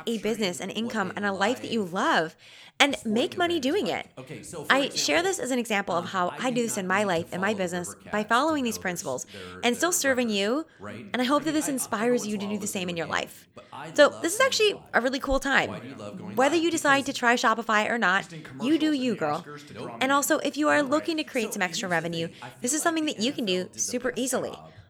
a business an income and a life that you love and make money doing it I share this as an example of how I do this in my life and my business by following these principles and still serving you. And I hope that this inspires you to do the same in your life. So, this is actually a really cool time. Whether you decide to try Shopify or not, you do you, girl. And also, if you are looking to create some extra revenue, this is something that you can do super easily.